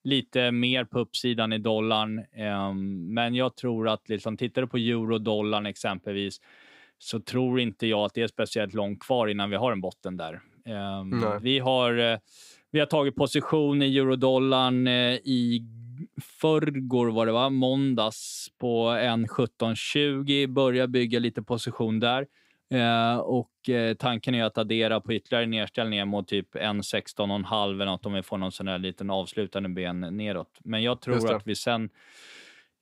lite mer på uppsidan i dollarn, um, men jag tror att... Liksom, tittar du på euro exempelvis, så tror inte jag att det är speciellt långt kvar innan vi har en botten där. Um, vi, har, uh, vi har tagit position i eurodollarn uh, i förrgår, var var, måndags, på 1720 börja bygga lite position där. Eh, och eh, Tanken är att addera på ytterligare nedställningar mot typ eller halv om vi får någon sån här liten avslutande ben nedåt. Men jag tror att vi sen